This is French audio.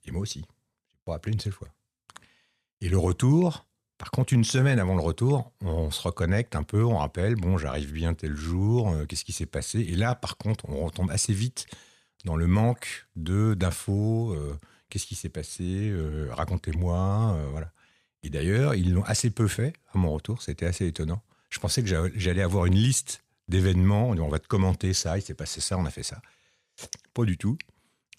Et moi aussi. Je n'ai pas appelé une seule fois. Et le retour, par contre, une semaine avant le retour, on se reconnecte un peu, on rappelle bon, j'arrive bien tel jour, euh, qu'est-ce qui s'est passé Et là, par contre, on retombe assez vite dans le manque de, d'infos euh, qu'est-ce qui s'est passé euh, Racontez-moi. Euh, voilà. Et d'ailleurs, ils l'ont assez peu fait à mon retour, c'était assez étonnant. Je pensais que j'allais avoir une liste d'événements, où on va te commenter ça, il s'est passé ça, on a fait ça. Pas du tout.